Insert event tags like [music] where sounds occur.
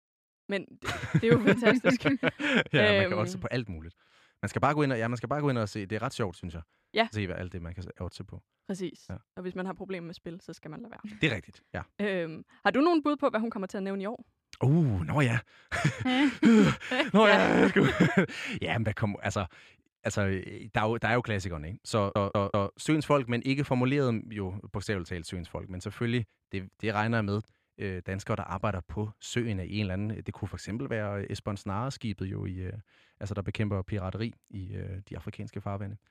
Men det, det, er jo [laughs] fantastisk. [laughs] ja, æm... man kan også se på alt muligt. Man skal, bare gå ind og, ja, man skal bare gå ind og se, det er ret sjovt, synes jeg, ja. at se hvad alt det, man kan se på. Præcis. Ja. Og hvis man har problemer med spil, så skal man lade være. Det er rigtigt, ja. Øhm, har du nogen bud på, hvad hun kommer til at nævne i år? Åh, uh, nå ja. [laughs] [laughs] nå ja, [laughs] ja, men der altså, kom, altså, der er jo, der er jo klassikerne, ikke? Så Søens Folk, men ikke formuleret jo på stedet Folk, men selvfølgelig, det, det regner jeg med, øh, danskere, der arbejder på søen af en eller anden. Det kunne for eksempel være Esbon jo skibet øh, altså der bekæmper pirateri i øh, de afrikanske farvande.